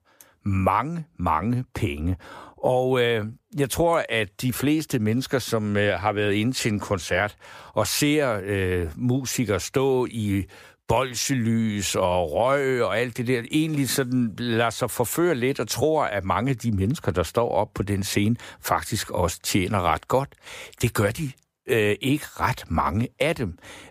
mange mange penge og jeg tror at de fleste mennesker som har været inde til en koncert og ser musikere stå i bolselys og røg og alt det der, egentlig sådan lader sig forføre lidt og tror, at mange af de mennesker, der står op på den scene, faktisk også tjener ret godt. Det gør de Øh, ikke ret mange af dem.